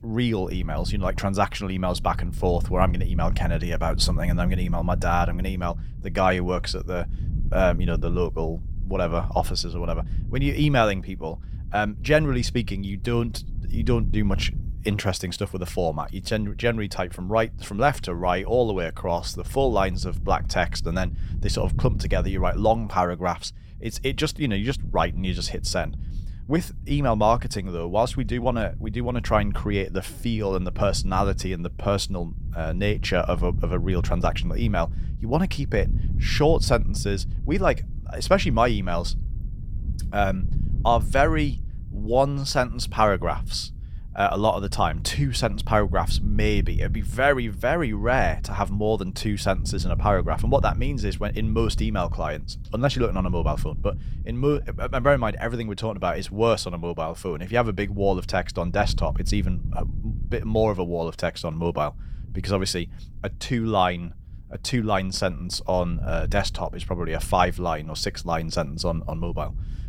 real emails you know like transactional emails back and forth where i'm going to email kennedy about something and i'm going to email my dad i'm going to email the guy who works at the um, you know the local whatever offices or whatever when you're emailing people um, generally speaking you don't you don't do much Interesting stuff with the format. You generally type from right, from left to right, all the way across the full lines of black text, and then they sort of clump together. You write long paragraphs. It's it just you know you just write and you just hit send. With email marketing though, whilst we do want to we do want to try and create the feel and the personality and the personal uh, nature of a of a real transactional email, you want to keep it short sentences. We like, especially my emails, um, are very one sentence paragraphs. Uh, a lot of the time, two sentence paragraphs. Maybe it'd be very, very rare to have more than two sentences in a paragraph. And what that means is, when in most email clients, unless you're looking on a mobile phone. But in mo- and bear in mind, everything we're talking about is worse on a mobile phone. If you have a big wall of text on desktop, it's even a bit more of a wall of text on mobile because obviously a two line a two line sentence on a desktop is probably a five line or six line sentence on on mobile.